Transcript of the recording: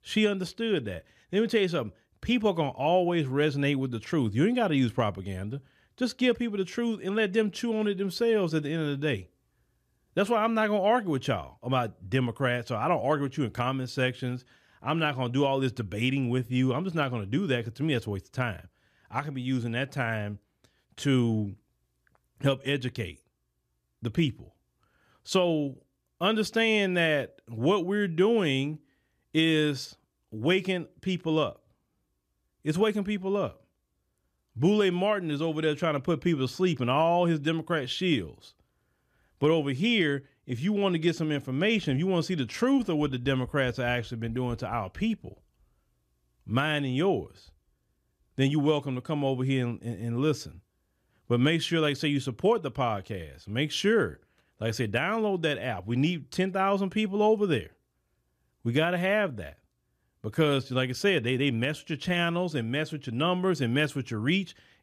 She understood that. Let me tell you something. People are going to always resonate with the truth. You ain't got to use propaganda. Just give people the truth and let them chew on it themselves at the end of the day. That's why I'm not going to argue with y'all about Democrats. So I don't argue with you in comment sections. I'm not going to do all this debating with you. I'm just not going to do that because to me, that's a waste of time. I could be using that time to help educate the people. So understand that what we're doing. Is waking people up. It's waking people up. Boulay Martin is over there trying to put people to sleep in all his Democrat shields. But over here, if you want to get some information, if you want to see the truth of what the Democrats have actually been doing to our people, mine and yours, then you're welcome to come over here and, and, and listen. But make sure, like say, you support the podcast. Make sure, like I say, download that app. We need 10,000 people over there we got to have that because like i said they they mess with your channels and mess with your numbers and mess with your reach